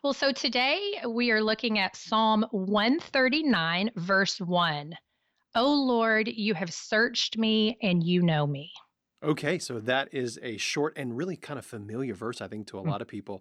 Well, so today we are looking at Psalm 139, verse 1. Oh Lord, you have searched me and you know me. Okay, so that is a short and really kind of familiar verse, I think, to a mm-hmm. lot of people.